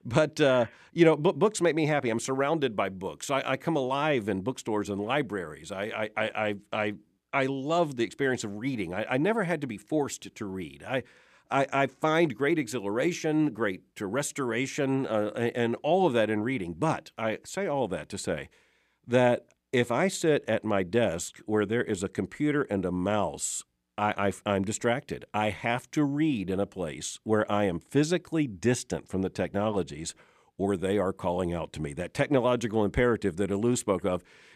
But, uh, you know, b- books make me happy. I'm surrounded by books. I, I come alive in bookstores and libraries. I I I, I – I, I love the experience of reading. I, I never had to be forced to read. I, I, I find great exhilaration, great restoration, uh, and all of that in reading. But I say all that to say that if I sit at my desk where there is a computer and a mouse, I, I, I'm distracted. I have to read in a place where I am physically distant from the technologies. Or they are calling out to me. That technological imperative that Alou spoke of,